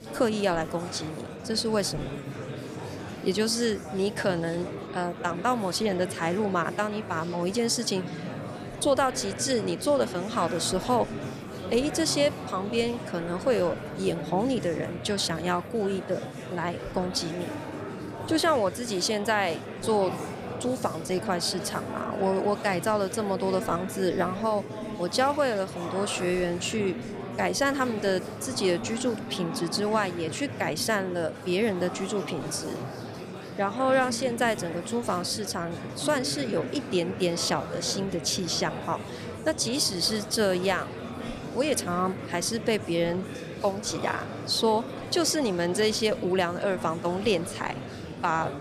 刻意要来攻击你，这是为什么？也就是你可能呃挡到某些人的财路嘛。当你把某一件事情做到极致，你做得很好的时候，诶，这些旁边可能会有眼红你的人，就想要故意的来攻击你。就像我自己现在做租房这块市场嘛，我我改造了这么多的房子，然后我教会了很多学员去。改善他们的自己的居住品质之外，也去改善了别人的居住品质，然后让现在整个租房市场算是有一点点小的新的气象哈。那即使是这样，我也常常还是被别人攻击啊，说就是你们这些无良的二房东敛财，把